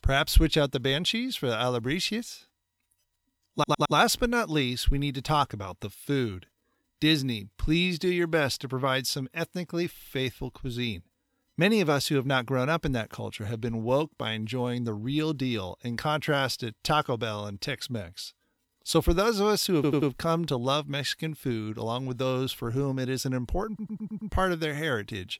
Perhaps switch out the banshees for the Alabricius? Last but not least, we need to talk about the food. Disney, please do your best to provide some ethnically faithful cuisine. Many of us who have not grown up in that culture have been woke by enjoying the real deal in contrast to Taco Bell and Tex-Mex. So for those of us who have come to love Mexican food, along with those for whom it is an important part of their heritage,